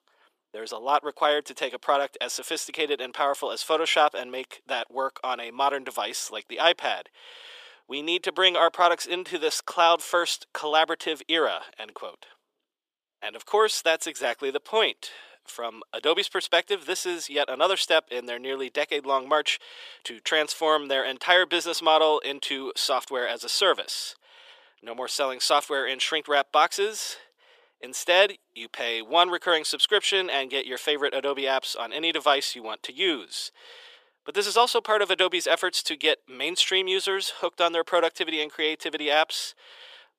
there's a lot required to take a product as sophisticated and powerful as photoshop and make that work on a modern device like the ipad. we need to bring our products into this cloud-first collaborative era, end quote. and, of course, that's exactly the point. From Adobe's perspective, this is yet another step in their nearly decade-long march to transform their entire business model into software as a service. No more selling software in shrink-wrapped boxes. Instead, you pay one recurring subscription and get your favorite Adobe apps on any device you want to use. But this is also part of Adobe's efforts to get mainstream users hooked on their productivity and creativity apps.